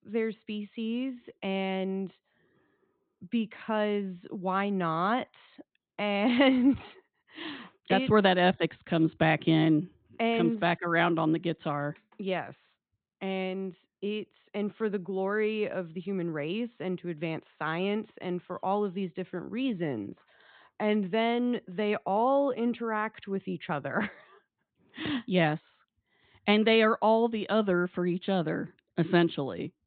their species and because why not and that's where that ethics comes back in, and, comes back around on the guitar. Yes. And it's, and for the glory of the human race and to advance science and for all of these different reasons. And then they all interact with each other. yes. And they are all the other for each other, essentially.